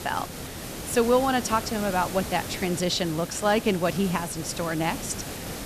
So we'll want to talk to him about what that transition looks like and what he has in store next.